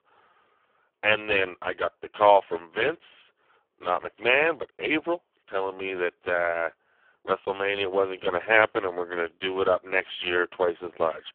And then I got the call from Vince, not McMahon, but Avril, telling me that uh, WrestleMania wasn't going to happen and we're going to do it up next year twice as large.